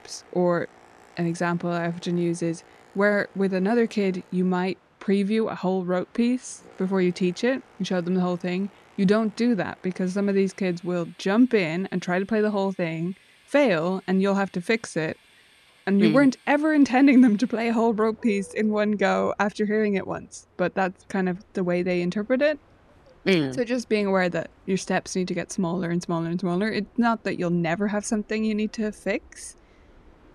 Or an example I often use is. Where with another kid, you might preview a whole rope piece before you teach it. You show them the whole thing. You don't do that because some of these kids will jump in and try to play the whole thing, fail, and you'll have to fix it. And you mm. weren't ever intending them to play a whole rope piece in one go after hearing it once. But that's kind of the way they interpret it. Mm. So just being aware that your steps need to get smaller and smaller and smaller. It's not that you'll never have something you need to fix,